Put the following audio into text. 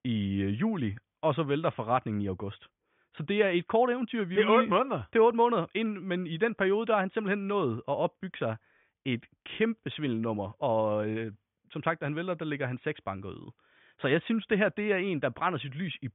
i øh, juli, og så vælter forretningen i august. Så det er et kort eventyr. Vi det er otte måneder. Det er otte måneder. Ind, men i den periode, der har han simpelthen nået at opbygge sig et kæmpe svindelnummer. Og øh, som sagt, da han vælter, der ligger han seks banker ude. Så jeg synes, det her det er en, der brænder sit lys i